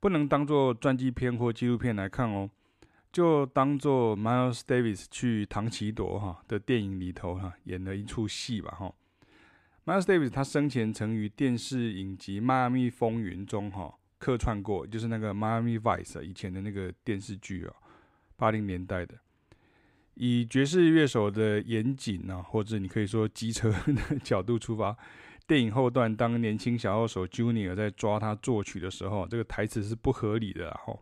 能当做传记片或纪录片来看哦，就当做 Miles Davis 去唐奇朵哈的电影里头哈演了一出戏吧哈。Miles Davis 他生前曾于电视影集《迈阿密风云》中哈客串过，就是那个《m 迈 m 密 Vice》啊，以前的那个电视剧哦八零年代的。以爵士乐手的严谨啊，或者你可以说机车的角度出发，电影后段，当年轻小号手 Junior 在抓他作曲的时候，这个台词是不合理的。然、哦